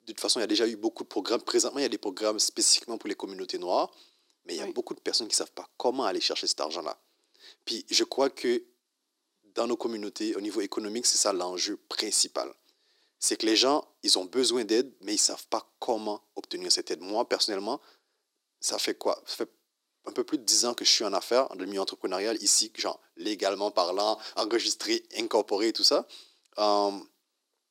toute façon il y a déjà eu beaucoup de programmes présentement il y a des programmes spécifiquement pour les communautés noires mais oui. il y a beaucoup de personnes qui savent pas comment aller chercher cet argent là puis je crois que dans nos communautés, au niveau économique, c'est ça l'enjeu principal. C'est que les gens, ils ont besoin d'aide, mais ils ne savent pas comment obtenir cette aide. Moi, personnellement, ça fait quoi Ça fait un peu plus de 10 ans que je suis en affaires, en demi entrepreneurial ici, genre légalement parlant, enregistré, incorporé, tout ça. Euh,